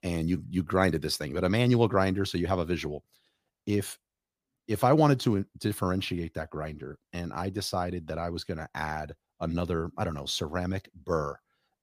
and you you grinded this thing but a manual grinder so you have a visual if if i wanted to differentiate that grinder and i decided that i was going to add another i don't know ceramic burr